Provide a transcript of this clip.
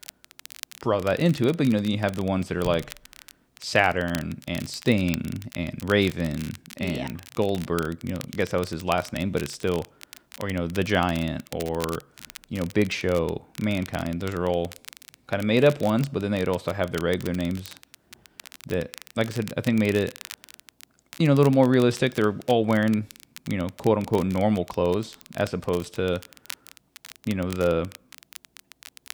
brought that into it. But, you know, then you have the ones that are like Saturn and Sting and Raven and yeah. Goldberg. You know, I guess that was his last name, but it's still... Or, you know, The Giant or, you know, Big Show, Mankind. Those are all kind of made-up ones, but then they'd also have the regular names that, like I said, I think made it, you know, a little more realistic. They're all wearing you know, quote-unquote normal clothes as opposed to, you know, the